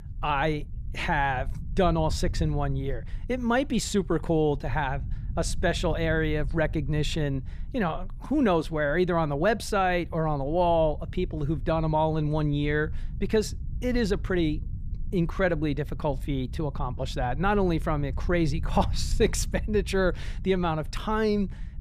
I have done all six in one year, it might be super cool to have a special area of recognition, you know, who knows where, either on the website or on the wall of people who've done them all in one year, because it is a pretty Incredibly difficult fee to accomplish that, not only from a crazy cost expenditure, the amount of time